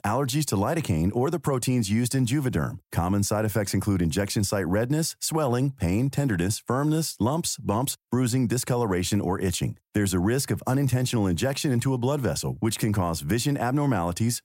allergies to lidocaine or the proteins used in Juvederm. Common side effects include injection site redness, swelling, pain, tenderness, firmness, lumps, bumps, bruising, discoloration or itching. There's a risk of unintentional injection into a blood vessel, which can cause vision abnormalities,